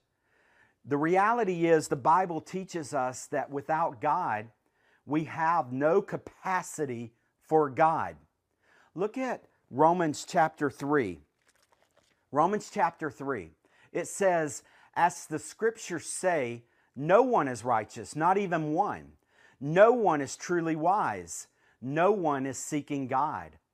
The reality is, the Bible teaches us that without God, we have no capacity for God. Look at Romans chapter 3. Romans chapter 3. It says, As the scriptures say, no one is righteous, not even one. No one is truly wise. No one is seeking God.